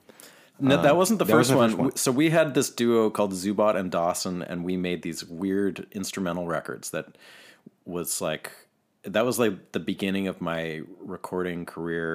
No, um, that wasn't, the, that first wasn't the first one. So we had this duo called Zubat and Dawson and we made these weird instrumental records that was like that was like the beginning of my recording career